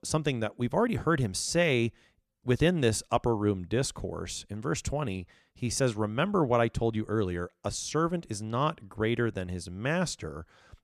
something that we've already heard him say within this upper room discourse, in verse 20, he says, remember what i told you earlier, a servant is not greater than his master.